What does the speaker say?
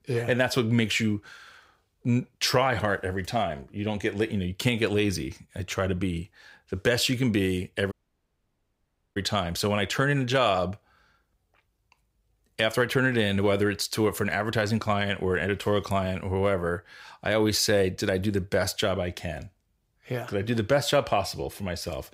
and that's what makes you n- try hard every time. You don't get you know, you can't get lazy. I try to be. The best you can be every time, so when I turn in a job after I turn it in, whether it's to for an advertising client or an editorial client or whoever, I always say, "Did I do the best job I can? Yeah, did I do the best job possible for myself,